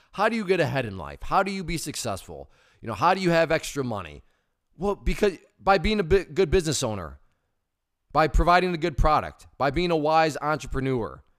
How do you get ahead in life? How do you be successful? You know, how do you have extra money? Well, because by being a good business owner, by providing a good product, by being a wise entrepreneur,